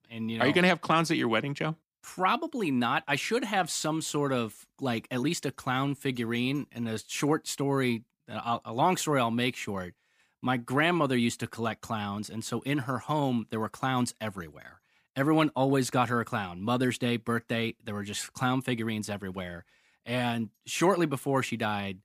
And you know. are you going to have clowns at your wedding, Joe? Probably not. I should have some sort of like at least a clown figurine. And a short story, a long story. I'll make short. My grandmother used to collect clowns, and so in her home there were clowns everywhere. Everyone always got her a clown. Mother's Day, birthday. There were just clown figurines everywhere and shortly before she died